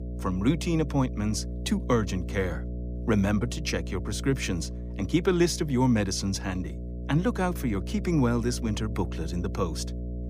from routine appointments to urgent care. Remember to check your prescriptions and keep a list of your medicines handy. And look out for your Keeping Well This Winter booklet in the post.